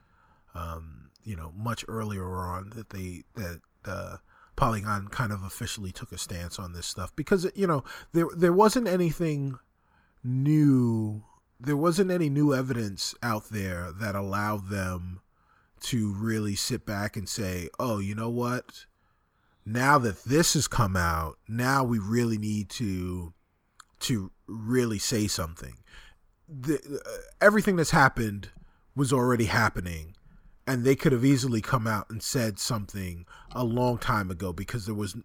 um, you know, much earlier on that they that uh, Polygon kind of officially took a stance on this stuff because you know there there wasn't anything new, there wasn't any new evidence out there that allowed them to really sit back and say, oh, you know what. Now that this has come out, now we really need to, to really say something. The, uh, everything that's happened was already happening, and they could have easily come out and said something a long time ago because there was,